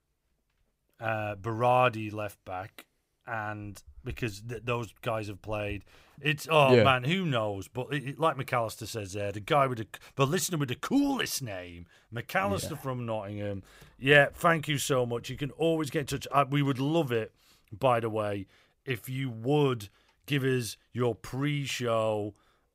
Uh, Berardi left back, and because th- those guys have played. It's, oh yeah. man, who knows? But it, it, like McAllister says there, the guy with the, the listener with the coolest name, McAllister yeah. from Nottingham. Yeah, thank you so much. You can always get in touch. I, we would love it, by the way, if you would give us your pre show